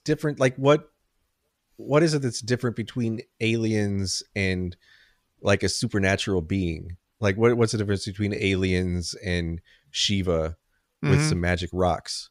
different? Like what what is it that's different between aliens and like a supernatural being? Like what what's the difference between aliens and Shiva with mm-hmm. some magic rocks?